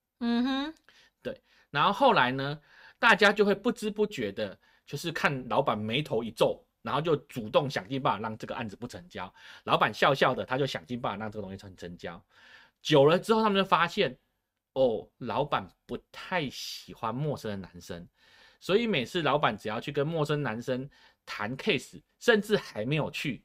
哼，对。然后后来呢，大家就会不知不觉的，就是看老板眉头一皱，然后就主动想尽办法让这个案子不成交。老板笑笑的，他就想尽办法让这个东西成成交。久了之后，他们就发现。哦、oh,，老板不太喜欢陌生的男生，所以每次老板只要去跟陌生男生谈 case，甚至还没有去